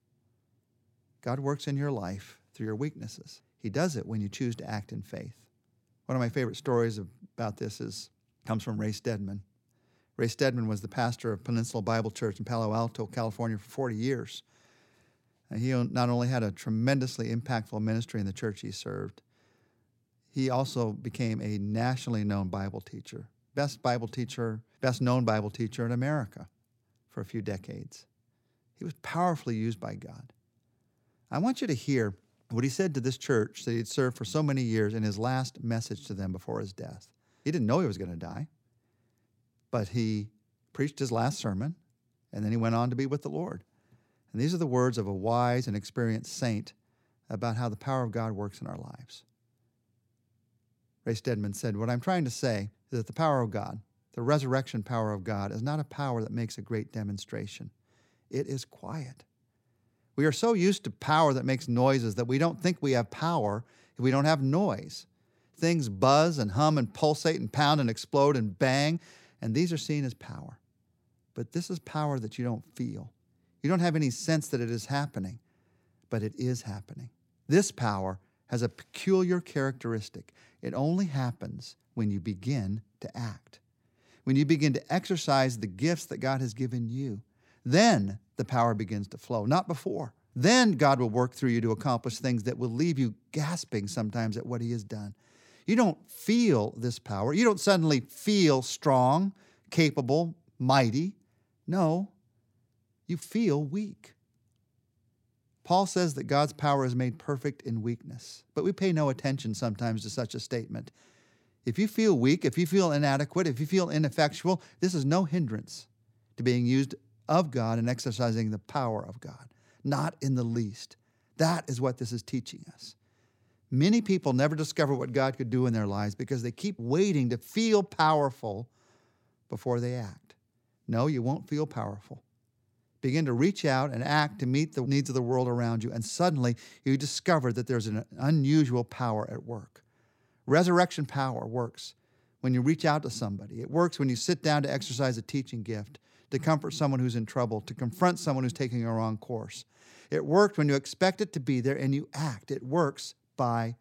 God works in your life through your weaknesses. He does it when you choose to act in faith. One of my favorite stories about this is, comes from Ray Stedman. Ray Stedman was the pastor of Peninsula Bible Church in Palo Alto, California for 40 years. And he not only had a tremendously impactful ministry in the church he served, he also became a nationally known Bible teacher, best Bible teacher, best known Bible teacher in America for a few decades. He was powerfully used by God. I want you to hear what he said to this church that he'd served for so many years in his last message to them before his death. He didn't know he was going to die, but he preached his last sermon, and then he went on to be with the Lord. And these are the words of a wise and experienced saint about how the power of God works in our lives ray steadman said what i'm trying to say is that the power of god the resurrection power of god is not a power that makes a great demonstration it is quiet we are so used to power that makes noises that we don't think we have power if we don't have noise things buzz and hum and pulsate and pound and explode and bang and these are seen as power but this is power that you don't feel you don't have any sense that it is happening but it is happening this power has a peculiar characteristic. It only happens when you begin to act, when you begin to exercise the gifts that God has given you. Then the power begins to flow, not before. Then God will work through you to accomplish things that will leave you gasping sometimes at what He has done. You don't feel this power. You don't suddenly feel strong, capable, mighty. No, you feel weak. Paul says that God's power is made perfect in weakness, but we pay no attention sometimes to such a statement. If you feel weak, if you feel inadequate, if you feel ineffectual, this is no hindrance to being used of God and exercising the power of God, not in the least. That is what this is teaching us. Many people never discover what God could do in their lives because they keep waiting to feel powerful before they act. No, you won't feel powerful. Begin to reach out and act to meet the needs of the world around you, and suddenly you discover that there's an unusual power at work. Resurrection power works when you reach out to somebody. It works when you sit down to exercise a teaching gift, to comfort someone who's in trouble, to confront someone who's taking a wrong course. It works when you expect it to be there and you act. It works by